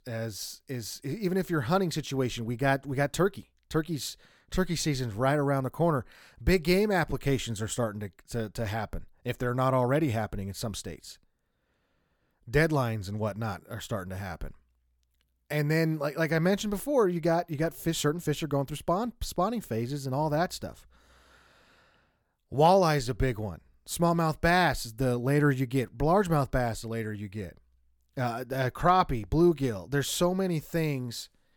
as is even if you're hunting situation, we got we got turkey. Turkey's turkey season's right around the corner. Big game applications are starting to to, to happen if they're not already happening in some states deadlines and whatnot are starting to happen and then like like i mentioned before you got you got fish, certain fish are going through spawn, spawning phases and all that stuff walleye is a big one smallmouth bass is the later you get largemouth bass the later you get uh, the, uh, crappie bluegill there's so many things